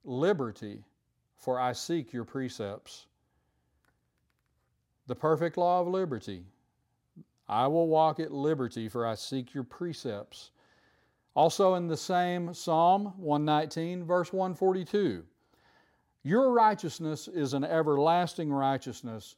liberty, for I seek your precepts. The perfect law of liberty. I will walk at liberty, for I seek your precepts. Also, in the same Psalm 119, verse 142, your righteousness is an everlasting righteousness,